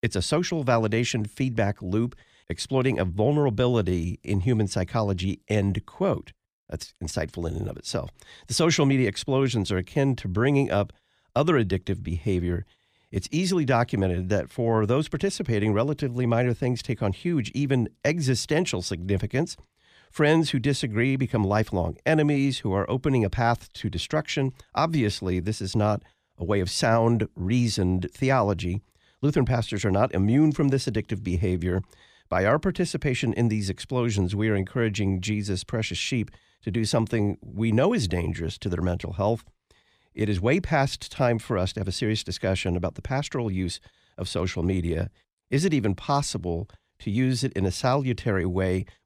It's a social validation feedback loop exploiting a vulnerability in human psychology. End quote. That's insightful in and of itself. The social media explosions are akin to bringing up other addictive behavior. It's easily documented that for those participating, relatively minor things take on huge, even existential significance. Friends who disagree become lifelong enemies who are opening a path to destruction. Obviously, this is not a way of sound, reasoned theology. Lutheran pastors are not immune from this addictive behavior. By our participation in these explosions, we are encouraging Jesus' precious sheep to do something we know is dangerous to their mental health. It is way past time for us to have a serious discussion about the pastoral use of social media. Is it even possible? to use it in a salutary way